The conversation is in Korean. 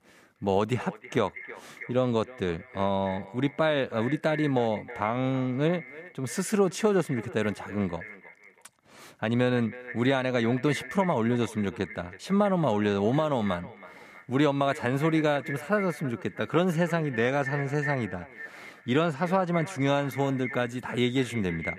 뭐 어디 합격 이런 것들, 어, 우리 딸 우리 딸이 뭐 방을 좀 스스로 치워줬으면 좋겠다 이런 작은 거, 아니면은 우리 아내가 용돈 10%만 올려줬으면 좋겠다, 10만 원만 올려줘, 5만 원만, 우리 엄마가 잔소리가 좀 사라졌으면 좋겠다 그런 세상이 내가 사는 세상이다. 이런 사소하지만 중요한 소원들까지 다 얘기해 주시면 됩니다.